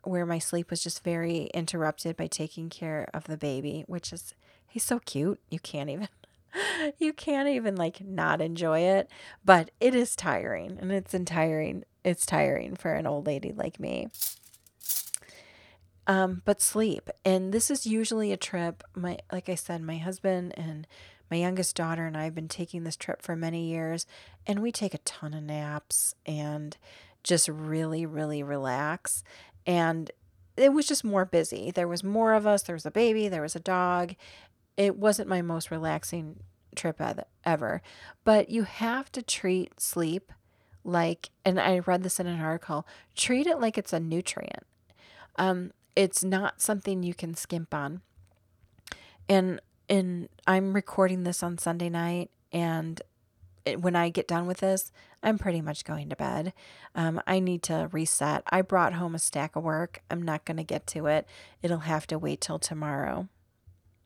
where my sleep was just very interrupted by taking care of the baby, which is, he's so cute. You can't even, you can't even like not enjoy it, but it is tiring and it's tiring. It's tiring for an old lady like me. Um, but sleep, and this is usually a trip. My, like I said, my husband and my youngest daughter and I have been taking this trip for many years, and we take a ton of naps and just really, really relax. And it was just more busy. There was more of us. There was a baby. There was a dog. It wasn't my most relaxing trip ever. But you have to treat sleep like, and I read this in an article, treat it like it's a nutrient. Um, it's not something you can skimp on. And, and I'm recording this on Sunday night. And it, when I get done with this, I'm pretty much going to bed. Um, I need to reset. I brought home a stack of work. I'm not going to get to it, it'll have to wait till tomorrow.